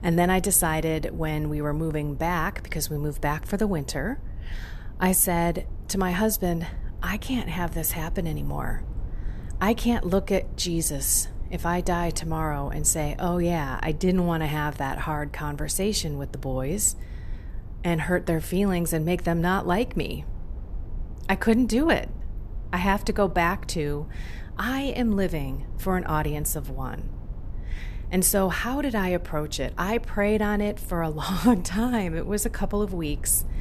And then I decided when we were moving back, because we moved back for the winter, I said to my husband, I can't have this happen anymore. I can't look at Jesus if I die tomorrow and say, oh, yeah, I didn't want to have that hard conversation with the boys and hurt their feelings and make them not like me. I couldn't do it. I have to go back to, I am living for an audience of one. And so, how did I approach it? I prayed on it for a long time. It was a couple of weeks.